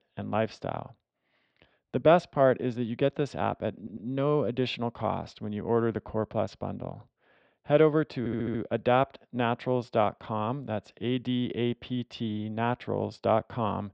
and lifestyle. The best part is that you get this app at no additional cost when you order the Core Plus bundle. Head over to AdaptNaturals.com, that's A D A P T, naturals.com